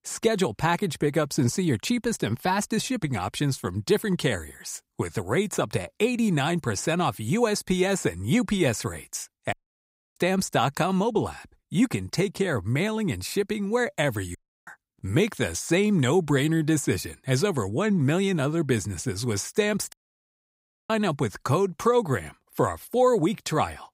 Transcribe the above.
Schedule package pickups and see your cheapest and fastest shipping options from different carriers. With rates up to 89% off USPS and UPS rates. And Stamps.com mobile app, you can take care of mailing and shipping wherever you are. Make the same no brainer decision as over 1 million other businesses with Stamps.com. Sign up with Code PROGRAM for a four week trial,